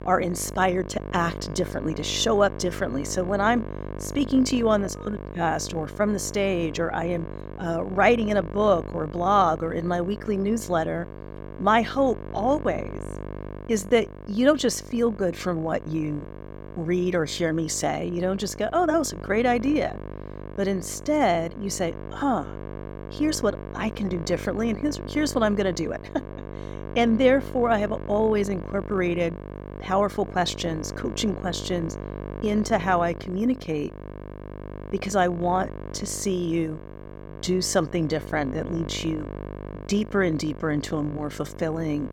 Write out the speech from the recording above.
are inspired to act differently, to show up differently. So when I'm speaking to you on this podcast, or from the stage, or I am uh, writing in a book, or a blog, or in my weekly newsletter, my hope always is that you don't just feel good from what you read or hear me say. You don't just go, "Oh, that was a great idea," but instead you say, "Ah, oh, here's what I can do differently, and here's here's what I'm going to do it." and therefore, I have always incorporated. Powerful questions, coaching questions into how I communicate, because I want to see you do something different that leads you deeper and deeper into a more fulfilling